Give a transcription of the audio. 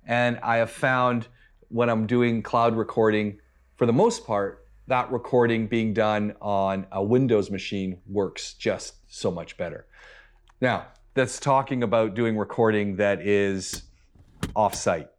and I have found when I'm doing cloud recording, for the most part, that recording being done on a Windows machine works just so much better. Now, that's talking about doing recording that is off site.